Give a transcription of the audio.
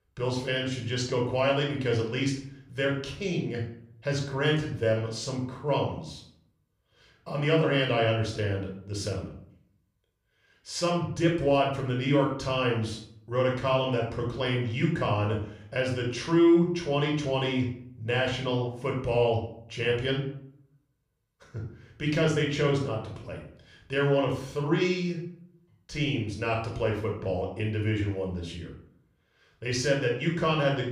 Bills fans should just go quietly because at least their king has granted them some crumbs. On the other hand, I understand the sentiment. Some dipwad from the New York Times wrote a column that proclaimed UConn as the true 2020 National Football Champion because they chose not to play. They're one of three teams not to play football in Division One this year they said that yukon had the